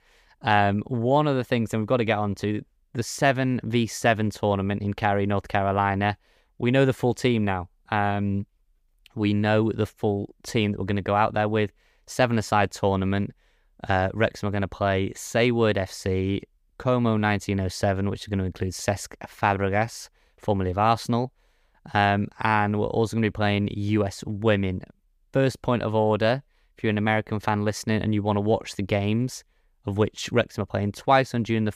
Um, one of the things that we've got to get on to the seven v seven tournament in Cary, North Carolina. We know the full team now. Um, we know the full team that we're gonna go out there with. Seven aside tournament. Uh Rex are gonna play Saywood FC, Como nineteen oh seven, which is gonna include sesc Fabregas, Formerly of Arsenal. Um, and we're also going to be playing US women. First point of order if you're an American fan listening and you want to watch the games, of which Wrexham are playing twice on June the